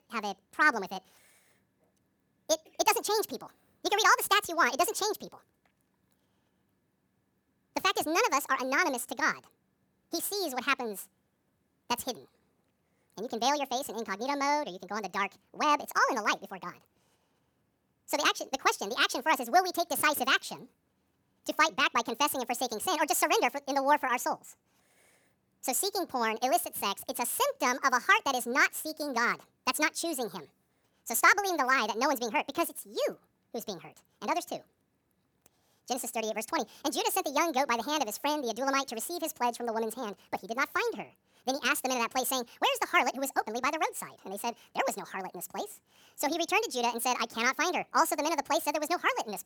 have a problem with it, it, it doesn't change people. You can read all the stats you want. It doesn't change people. The fact is, none of us are anonymous to God. He sees what happens that's hidden. And you can veil your face in incognito mode, or you can go on the dark web. It's all in the light before God. So, the, action, the question, the action for us is will we take decisive action to fight back by confessing and forsaking sin, or just surrender for, in the war for our souls? So, seeking porn, illicit sex, it's a symptom of a heart that is not seeking God, that's not choosing Him. So, stop believing the lie that no one's being hurt because it's you who's being hurt and others too. Genesis 38, verse 20 And Judah sent the young goat by the hand of his friend, the Adullamite, to receive his pledge from the woman's hand, but he did not find her. Then he asked the men of that place saying, "Where is the harlot who was openly by the roadside?" And they said, "There was no harlot in this place." So he returned to Judah and said, "I cannot find her. Also the men of the place said there was no harlot in this